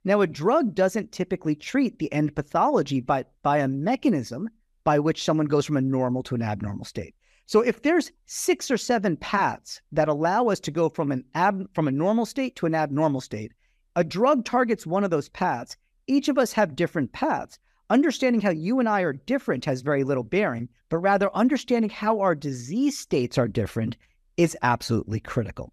now a drug doesn't typically treat the end pathology but by, by a mechanism by which someone goes from a normal to an abnormal state so if there's six or seven paths that allow us to go from, an ab, from a normal state to an abnormal state a drug targets one of those paths each of us have different paths understanding how you and i are different has very little bearing but rather understanding how our disease states are different is absolutely critical